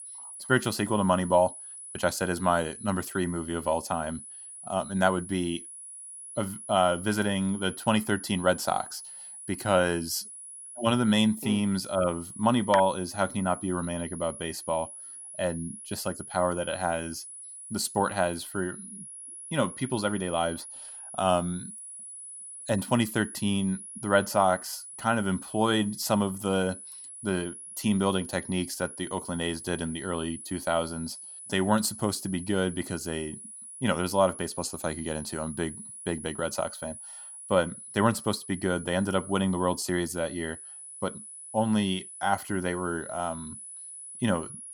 spiritual sequel to Moneyball, which I said is my number three movie of all time, um, and that would be uh, visiting the 2013 Red Sox, because one of the main themes of Moneyball is how can you not be romantic about baseball and just like the power that it has, the sport has for you know people's everyday lives. Um, and 2013, the Red Sox kind of employed some of the the team building techniques that the Oakland A's did in the early 2000s they weren't supposed to be good because they you know there's a lot of baseball stuff I could get into I'm a big big big Red Sox fan but they weren't supposed to be good. They ended up winning the World Series that year but only after they were um, you know